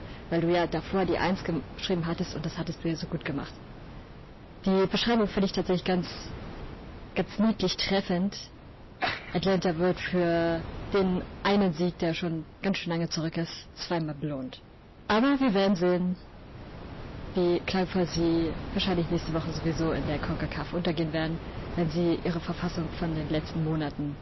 weil du ja davor die Eins geschrieben hattest und das hattest du ja so gut gemacht. Die Beschreibung finde ich tatsächlich ganz, ganz niedlich treffend. Atlanta wird für den einen Sieg, der schon ganz schön lange zurück ist, zweimal belohnt. Aber wir werden sehen, wie klangvoll sie wahrscheinlich nächste Woche sowieso in der coca untergehen werden, wenn sie ihre Verfassung von den letzten Monaten